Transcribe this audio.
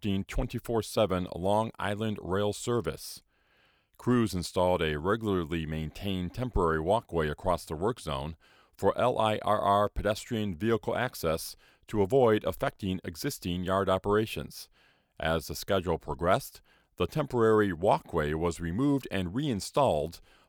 24 7 Long Island Rail service. Crews installed a regularly maintained temporary walkway across the work zone for LIRR pedestrian vehicle access. To avoid affecting existing yard operations. As the schedule progressed, the temporary walkway was removed and reinstalled